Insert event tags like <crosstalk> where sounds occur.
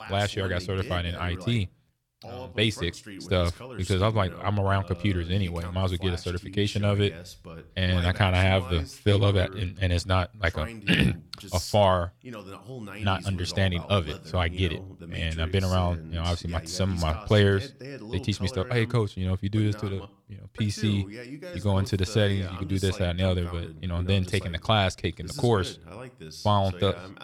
last year, I got certified in IT um, basic. Stuff because i was like I'm around computers anyway. Might as well get a certification of it, and I kind of have the feel of it, and, and it's not like a <clears throat> a far not understanding of it. So I get it, and I've been around. You know, obviously my some of my players they teach me stuff. Hey, coach, you know, if you do this to the you know PC, you go into the settings, you could do this that and the other. But you know, and then taking the class, taking the course, found